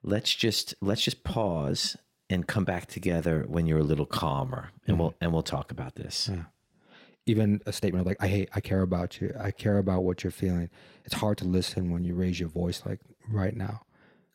let's just, let's just pause and come back together when you're a little calmer, and mm-hmm. we'll and we'll talk about this. Yeah. Even a statement of like, I hate, I care about you. I care about what you're feeling. It's hard to listen when you raise your voice, like right now.